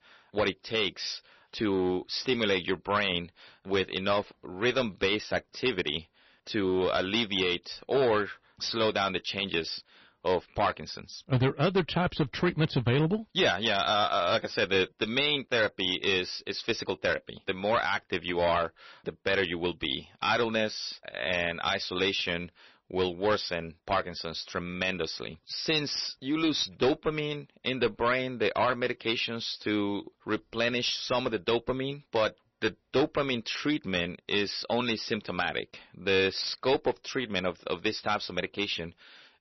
what it takes to stimulate your brain with enough rhythm-based activity to alleviate or slow down the changes of parkinson's. are there other types of treatments available yeah yeah uh, like i said the, the main therapy is is physical therapy the more active you are the better you will be idleness and isolation will worsen parkinson's tremendously since you lose dopamine in the brain there are medications to replenish some of the dopamine but the dopamine treatment is only symptomatic the scope of treatment of, of these types of medication